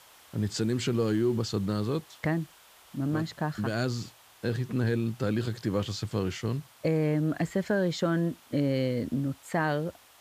הניצנים שלו היו בסדנה הזאת? כן, ממש ו- ככה. ואז... איך התנהל תהליך הכתיבה של הספר הראשון? הספר הראשון נוצר